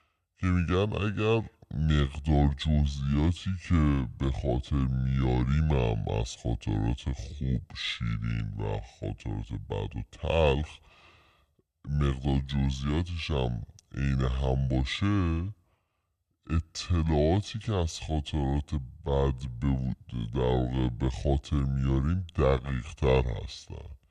که میگن اگر مقدار جزئیاتی که به خاطر میاریم هم از خاطرات خوب شیرین و خاطرات بد و تلخ مقدار جزئیاتش هم عین هم باشه اطلاعاتی که از خاطرات بد در به خاطر میاریم دقیق تر هستن